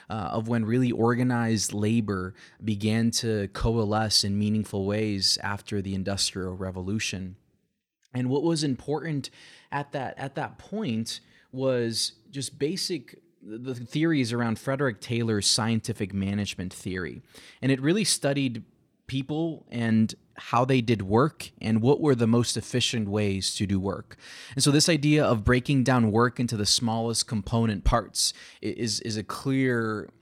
uh, of when really organized labor began to coalesce in meaningful ways after the industrial revolution and What was important at that at that point was just basic the, the theories around frederick taylor 's scientific management theory, and it really studied. People and how they did work, and what were the most efficient ways to do work. And so, this idea of breaking down work into the smallest component parts is, is a clear